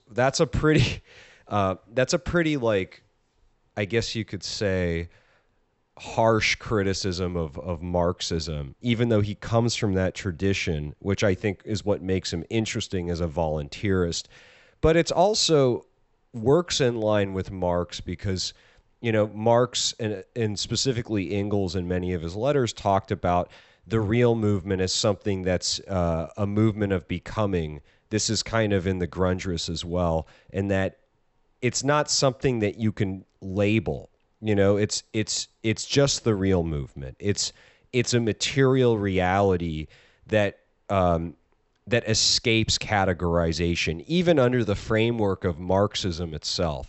That's a pretty, uh, that's a pretty, like, I guess you could say. Harsh criticism of, of Marxism, even though he comes from that tradition, which I think is what makes him interesting as a volunteerist. But it's also works in line with Marx because, you know, Marx and, and specifically Engels in many of his letters talked about the real movement as something that's uh, a movement of becoming. This is kind of in the Grundrisse as well, and that it's not something that you can label you know it's it's it's just the real movement it's it's a material reality that um, that escapes categorization even under the framework of marxism itself